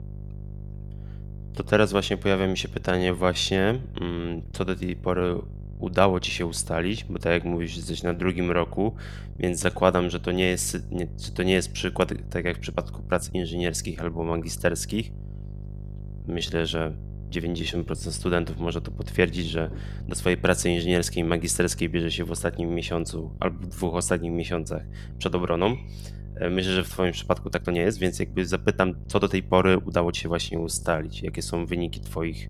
To teraz właśnie pojawia mi się pytanie właśnie, co do tej pory udało Ci się ustalić, bo tak jak mówisz, jesteś na drugim roku, więc zakładam, że to nie jest, nie, że to nie jest przykład, tak jak w przypadku prac inżynierskich albo magisterskich. Myślę, że... 90% studentów może to potwierdzić, że do swojej pracy inżynierskiej, i magisterskiej bierze się w ostatnim miesiącu albo w dwóch ostatnich miesiącach przed obroną. Myślę, że w Twoim przypadku tak to nie jest, więc jakby zapytam, co do tej pory udało Ci się właśnie ustalić, jakie są wyniki Twoich,